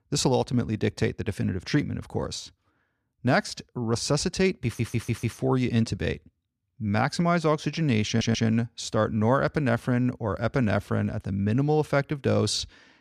this will ultimately dictate the definitive treatment of course next resuscitate before you intubate maximize oxygenation start norepinephrine or epinephrine at the minimal effective dose